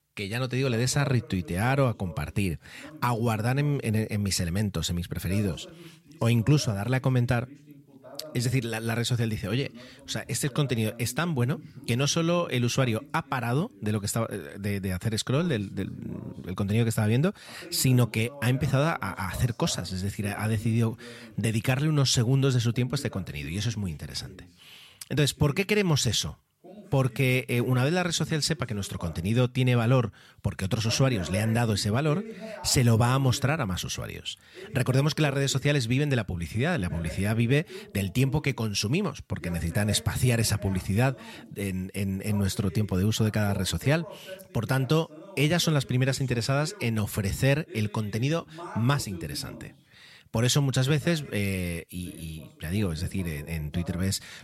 que ya no te digo le des a retuitear o a compartir, a guardar en, en, en mis elementos, en mis preferidos, o incluso a darle a comentar. Es decir, la, la red social dice, oye, o sea, este contenido es tan bueno que no solo el usuario ha parado de lo que estaba de, de hacer scroll del, del, del contenido que estaba viendo, sino que ha empezado a, a hacer cosas. Es decir, ha decidido dedicarle unos segundos de su tiempo a este contenido y eso es muy interesante. Entonces, ¿por qué queremos eso? Porque una vez la red social sepa que nuestro contenido tiene valor porque otros usuarios le han dado ese valor, se lo va a mostrar a más usuarios. Recordemos que las redes sociales viven de la publicidad, la publicidad vive del tiempo que consumimos, porque necesitan espaciar esa publicidad en, en, en nuestro tiempo de uso de cada red social. Por tanto, ellas son las primeras interesadas en ofrecer el contenido más interesante. Por eso muchas veces, eh, y, y ya digo, es decir, en, en Twitter ves